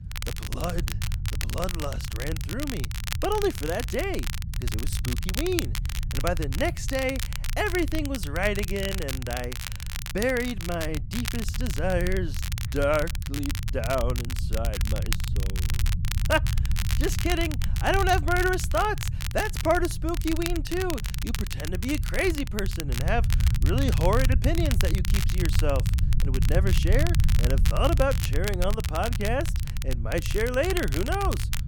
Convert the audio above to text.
the blood the bloodlust ran through me but only for that day. Because it was Spooky Ween. And by the next day, everything was right again, and I buried my deepest desires darkly down inside my soul. Ha! Just kidding. I don't have murderous thoughts. That's part of Spooky Ween, too. You pretend to be a crazy person and have really horrid opinions that you keep to yourself and would never share, and have thought about sharing on the podcast and might share later. Who knows?